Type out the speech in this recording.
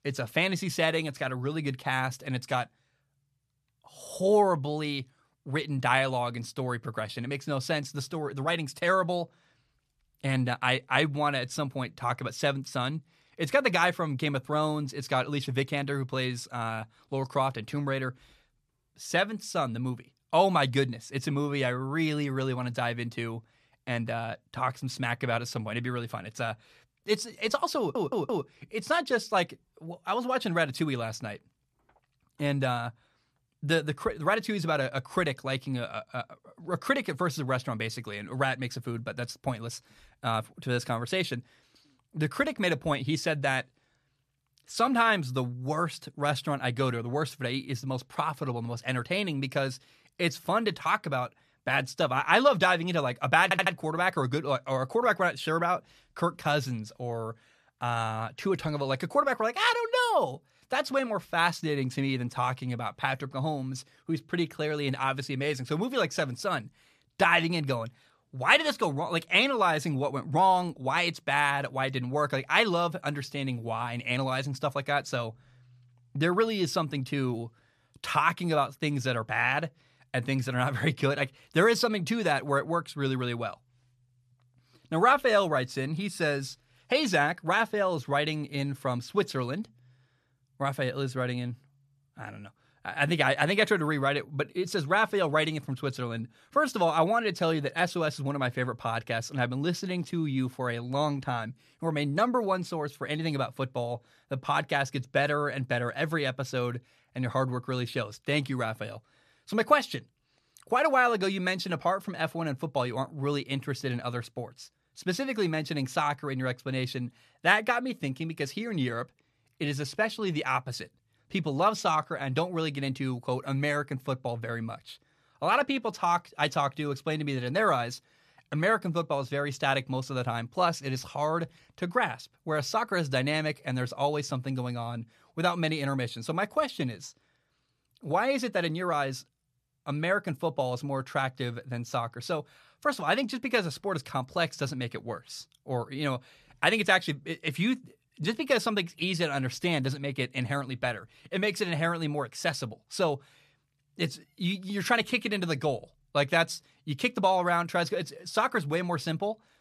it's a fantasy setting it's got a really good cast and it's got horribly written dialogue and story progression it makes no sense the story the writing's terrible and I I want to at some point talk about Seventh Son. It's got the guy from Game of Thrones. It's got Alicia Vikander who plays uh, Laura Croft and Tomb Raider. Seventh Son, the movie. Oh my goodness! It's a movie I really really want to dive into, and uh, talk some smack about it at some point. It'd be really fun. It's uh, it's it's also it's not just like well, I was watching Ratatouille last night, and. uh The the the ratatouille is about a a critic liking a a a critic versus a restaurant basically, and a rat makes a food, but that's pointless uh, to this conversation. The critic made a point. He said that sometimes the worst restaurant I go to, the worst food I eat, is the most profitable and the most entertaining because it's fun to talk about bad stuff. I I love diving into like a bad quarterback or a good or a quarterback we're not sure about, Kirk Cousins, or uh, to a tongue of like a quarterback we're like I don't know. That's way more fascinating to me than talking about Patrick Mahomes, who's pretty clearly and obviously amazing. So, a movie like Seven Sun diving in, going, Why did this go wrong? Like, analyzing what went wrong, why it's bad, why it didn't work. Like, I love understanding why and analyzing stuff like that. So, there really is something to talking about things that are bad and things that are not very good. Like, there is something to that where it works really, really well. Now, Raphael writes in, he says, Hey, Zach, Raphael is writing in from Switzerland. Raphael is writing in, I don't know. I think I, I think I tried to rewrite it, but it says Raphael writing it from Switzerland. First of all, I wanted to tell you that SOS is one of my favorite podcasts and I've been listening to you for a long time. You're my number one source for anything about football. The podcast gets better and better every episode and your hard work really shows. Thank you, Raphael. So my question, quite a while ago, you mentioned apart from F1 and football, you aren't really interested in other sports, specifically mentioning soccer in your explanation. That got me thinking because here in Europe, it is especially the opposite people love soccer and don't really get into quote american football very much a lot of people talk i talk to explain to me that in their eyes american football is very static most of the time plus it is hard to grasp whereas soccer is dynamic and there's always something going on without many intermissions so my question is why is it that in your eyes american football is more attractive than soccer so first of all i think just because a sport is complex doesn't make it worse or you know i think it's actually if you just because something's easy to understand doesn't make it inherently better it makes it inherently more accessible so it's you, you're trying to kick it into the goal like that's you kick the ball around tries soccer is way more simple